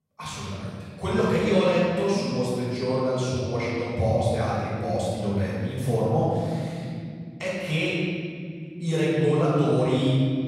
Assolutamente. Quello che io ho letto sul Wall Street Journal, su Washington Post e altri posti dove mi informo è che i regolatori